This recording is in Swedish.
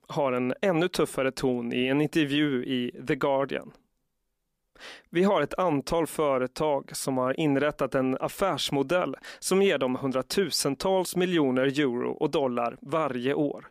har en ännu tuffare ton i en intervju i The Guardian. Vi har ett antal företag som har inrättat en affärsmodell som ger dem hundratusentals miljoner euro och dollar varje år.